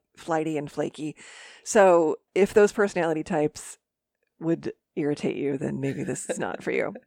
flighty and flaky so if those personality types would irritate you, then maybe this is not for you.